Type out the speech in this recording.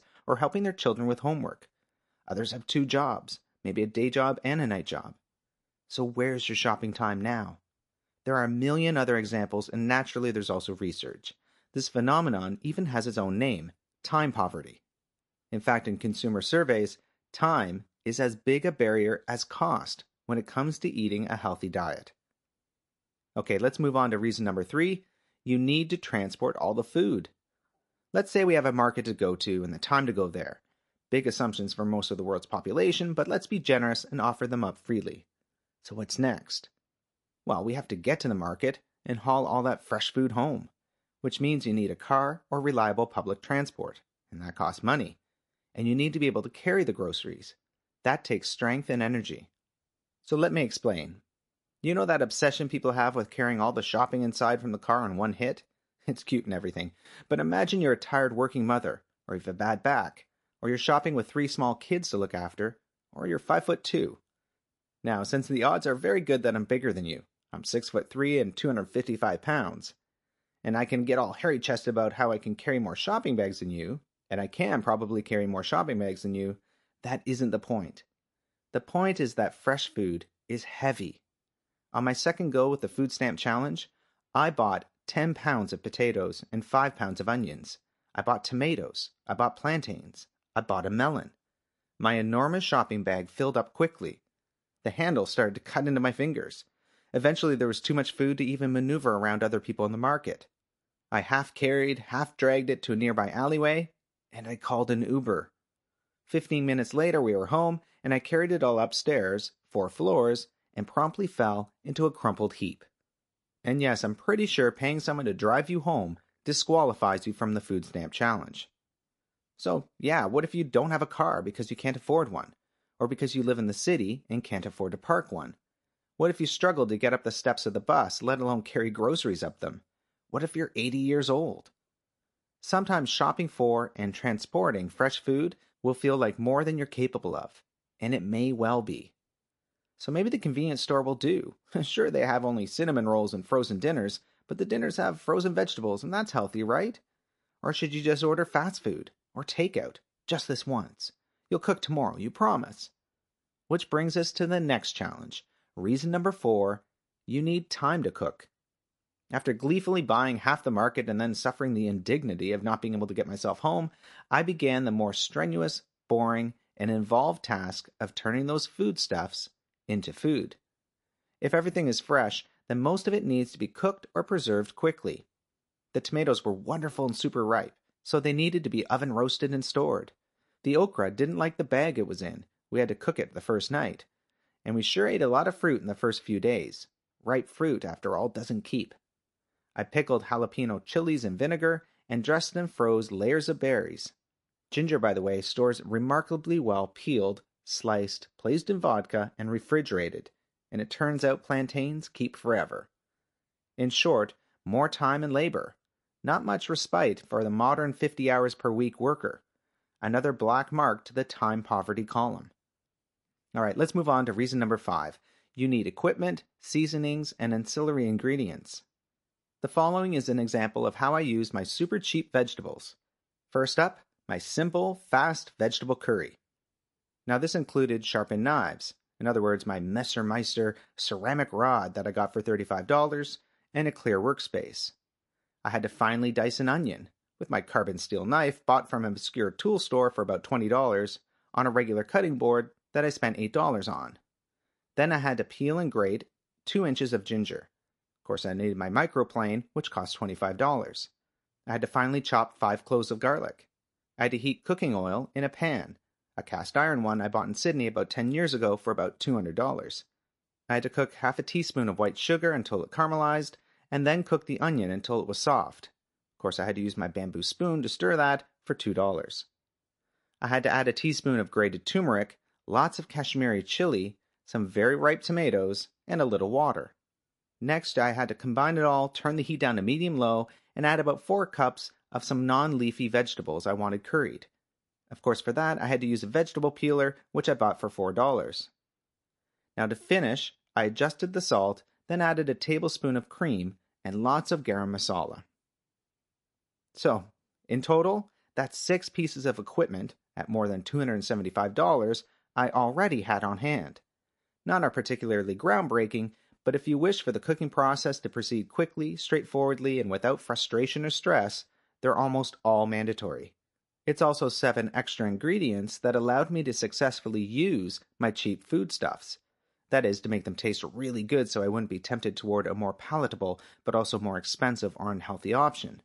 or helping their children with homework. Others have two jobs maybe a day job and a night job. So, where's your shopping time now? There are a million other examples, and naturally, there's also research. This phenomenon even has its own name time poverty. In fact, in consumer surveys, time is as big a barrier as cost when it comes to eating a healthy diet. Okay, let's move on to reason number three you need to transport all the food. Let's say we have a market to go to and the time to go there. Big assumptions for most of the world's population, but let's be generous and offer them up freely. So, what's next? Well, we have to get to the market and haul all that fresh food home, which means you need a car or reliable public transport, and that costs money. And you need to be able to carry the groceries. That takes strength and energy. So let me explain. You know that obsession people have with carrying all the shopping inside from the car on one hit? It's cute and everything. But imagine you're a tired working mother, or you've a bad back, or you're shopping with three small kids to look after, or you're 5'2. Now, since the odds are very good that I'm bigger than you, i'm six foot three and two hundred fifty five pounds and i can get all hairy chested about how i can carry more shopping bags than you and i can probably carry more shopping bags than you. that isn't the point the point is that fresh food is heavy on my second go with the food stamp challenge i bought ten pounds of potatoes and five pounds of onions i bought tomatoes i bought plantains i bought a melon my enormous shopping bag filled up quickly the handle started to cut into my fingers. Eventually, there was too much food to even maneuver around other people in the market. I half carried, half dragged it to a nearby alleyway, and I called an Uber. Fifteen minutes later, we were home, and I carried it all upstairs, four floors, and promptly fell into a crumpled heap. And yes, I'm pretty sure paying someone to drive you home disqualifies you from the food stamp challenge. So, yeah, what if you don't have a car because you can't afford one, or because you live in the city and can't afford to park one? What if you struggle to get up the steps of the bus, let alone carry groceries up them? What if you're 80 years old? Sometimes shopping for and transporting fresh food will feel like more than you're capable of, and it may well be. So maybe the convenience store will do. Sure they have only cinnamon rolls and frozen dinners, but the dinners have frozen vegetables and that's healthy, right? Or should you just order fast food or takeout? just this once? You'll cook tomorrow, you promise. Which brings us to the next challenge. Reason number four, you need time to cook. After gleefully buying half the market and then suffering the indignity of not being able to get myself home, I began the more strenuous, boring, and involved task of turning those foodstuffs into food. If everything is fresh, then most of it needs to be cooked or preserved quickly. The tomatoes were wonderful and super ripe, so they needed to be oven roasted and stored. The okra didn't like the bag it was in, we had to cook it the first night. And we sure ate a lot of fruit in the first few days. Ripe fruit, after all, doesn't keep. I pickled jalapeno chilies in vinegar and dressed and froze layers of berries. Ginger, by the way, stores remarkably well peeled, sliced, placed in vodka, and refrigerated, and it turns out plantains keep forever. In short, more time and labor. Not much respite for the modern 50 hours per week worker. Another black mark to the time poverty column. Alright, let's move on to reason number five. You need equipment, seasonings, and ancillary ingredients. The following is an example of how I use my super cheap vegetables. First up, my simple, fast vegetable curry. Now this included sharpened knives, in other words, my Messermeister ceramic rod that I got for $35, and a clear workspace. I had to finely dice an onion with my carbon steel knife bought from an obscure tool store for about $20 on a regular cutting board that I spent 8 dollars on then i had to peel and grate 2 inches of ginger of course i needed my microplane which cost 25 dollars i had to finally chop 5 cloves of garlic i had to heat cooking oil in a pan a cast iron one i bought in sydney about 10 years ago for about 200 dollars i had to cook half a teaspoon of white sugar until it caramelized and then cook the onion until it was soft of course i had to use my bamboo spoon to stir that for 2 dollars i had to add a teaspoon of grated turmeric Lots of Kashmiri chili, some very ripe tomatoes, and a little water. Next, I had to combine it all, turn the heat down to medium low, and add about four cups of some non leafy vegetables I wanted curried. Of course, for that, I had to use a vegetable peeler, which I bought for $4. Now, to finish, I adjusted the salt, then added a tablespoon of cream and lots of garam masala. So, in total, that's six pieces of equipment at more than $275. I already had on hand. None are particularly groundbreaking, but if you wish for the cooking process to proceed quickly, straightforwardly, and without frustration or stress, they're almost all mandatory. It's also seven extra ingredients that allowed me to successfully use my cheap foodstuffs that is, to make them taste really good so I wouldn't be tempted toward a more palatable, but also more expensive or unhealthy option.